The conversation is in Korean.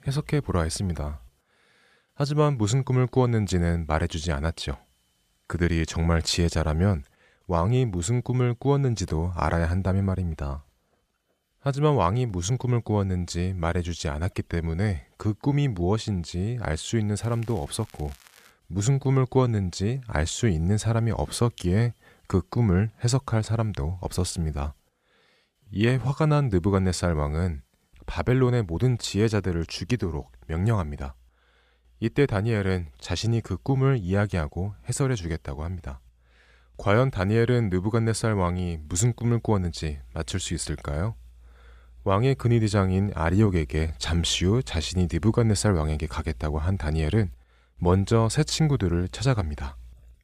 해석해보라 했습니다. 하지만 무슨 꿈을 꾸었는지는 말해주지 않았죠. 그들이 정말 지혜자라면 왕이 무슨 꿈을 꾸었는지도 알아야 한다는 말입니다. 하지만 왕이 무슨 꿈을 꾸었는지 말해주지 않았기 때문에 그 꿈이 무엇인지 알수 있는 사람도 없었고 무슨 꿈을 꾸었는지 알수 있는 사람이 없었기에 그 꿈을 해석할 사람도 없었습니다. 이에 화가 난 느브갓네살 왕은 바벨론의 모든 지혜자들을 죽이도록 명령합니다. 이때 다니엘은 자신이 그 꿈을 이야기하고 해설해 주겠다고 합니다. 과연 다니엘은 느브갓네살 왕이 무슨 꿈을 꾸었는지 맞출 수 있을까요? 왕의 근니대장인 아리옥에게 잠시 후 자신이 느브갓네살 왕에게 가겠다고 한 다니엘은 먼저 새 친구들을 찾아갑니다